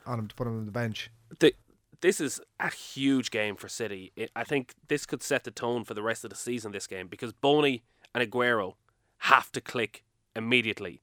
on him to put him on the bench. The, this is a huge game for City. It, I think this could set the tone for the rest of the season. This game because Bony and Aguero have to click immediately.